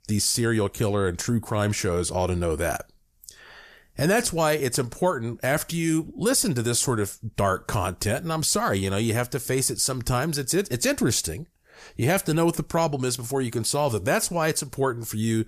these serial killer and true crime shows ought to know that. And that's why it's important after you listen to this sort of dark content. And I'm sorry, you know, you have to face it sometimes. It's, it, it's interesting. You have to know what the problem is before you can solve it. That's why it's important for you